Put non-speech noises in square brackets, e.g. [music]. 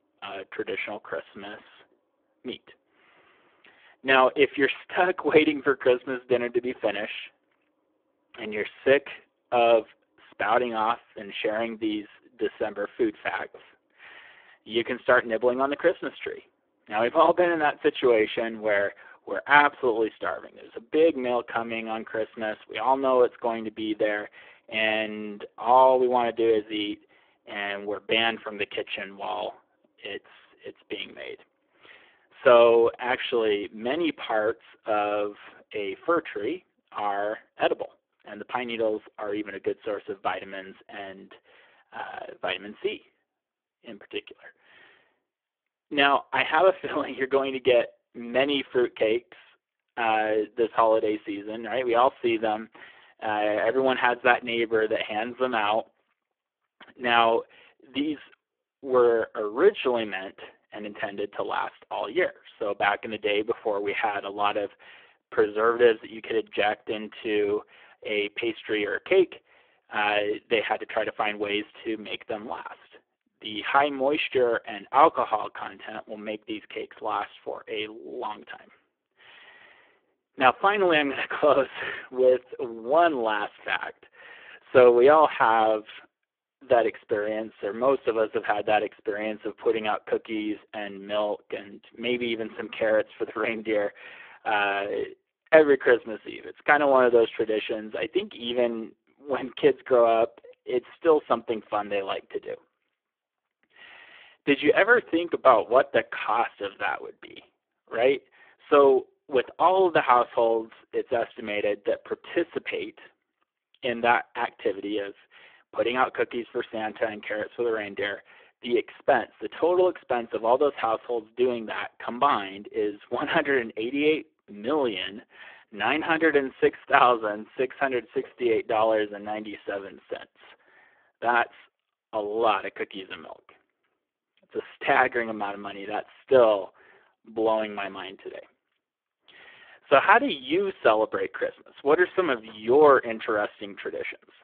a traditional Christmas meat. Now, if you're stuck waiting for Christmas dinner to be finished. And you're sick of spouting off and sharing these December food facts, you can start nibbling on the Christmas tree. Now, we've all been in that situation where we're absolutely starving. There's a big meal coming on Christmas. We all know it's going to be there. And all we want to do is eat, and we're banned from the kitchen while it's, it's being made. So, actually, many parts of a fir tree are edible. And the pine needles are even a good source of vitamins and uh, vitamin C in particular. Now, I have a feeling you're going to get many fruitcakes uh, this holiday season, right? We all see them. Uh, everyone has that neighbor that hands them out. Now, these were originally meant and intended to last all year. So, back in the day before, we had a lot of preservatives that you could inject into. A pastry or a cake, uh, they had to try to find ways to make them last. The high moisture and alcohol content will make these cakes last for a long time. Now, finally, I'm gonna close [laughs] with one last fact. So, we all have that experience, or most of us have had that experience of putting out cookies and milk and maybe even some carrots for the reindeer. Uh, Every Christmas Eve. It's kind of one of those traditions. I think even when kids grow up, it's still something fun they like to do. Did you ever think about what the cost of that would be? Right? So with all of the households it's estimated that participate in that activity of putting out cookies for Santa and carrots for the reindeer, the expense, the total expense of all those households doing that combined is 188 million nine hundred and six thousand six hundred sixty eight dollars and ninety seven cents that's a lot of cookies and milk it's a staggering amount of money that's still blowing my mind today so how do you celebrate christmas what are some of your interesting traditions